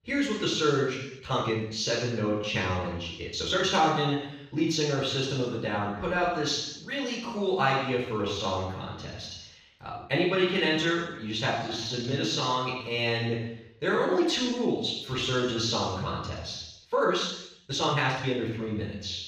here's what the surge tonkin seven note challenge is so serge tonkin lead singer of system of the down put out this really cool idea for a song contest uh, anybody can enter you just have to submit a song and there are only two rules for serge's song contest first the song has to be under three minutes